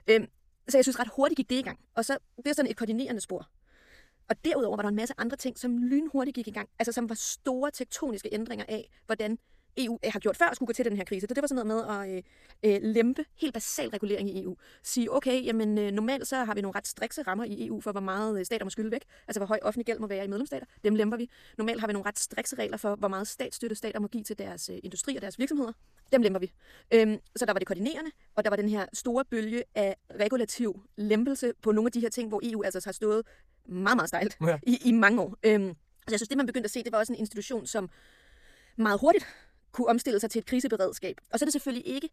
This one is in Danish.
Øh, så jeg synes, ret hurtigt gik det i gang. Og så, det er sådan et koordinerende spor. Og derudover var der en masse andre ting, som lynhurtigt gik i gang. Altså, som var store tektoniske ændringer af, hvordan EU har gjort før at skulle gå til den her krise. Så det var sådan noget med at øh, øh, lempe helt basal regulering i EU. Sige, okay, jamen øh, normalt så har vi nogle ret strikse rammer i EU for, hvor meget stater må skylde væk. Altså, hvor høj offentlig gæld må være i medlemsstater. Dem lemper vi. Normalt har vi nogle ret strikse regler for, hvor meget statsstøtte stater må give til deres øh, industri og deres virksomheder. Dem lemper vi. Øhm, så der var det koordinerende og der var den her store bølge af regulativ lempelse på nogle af de her ting, hvor EU altså har stået meget, meget stejlt i, i mange år. Øhm, så jeg synes, det man begyndte at se, det var også en institution, som meget hurtigt kunne omstille sig til et kriseberedskab. Og så er det selvfølgelig ikke.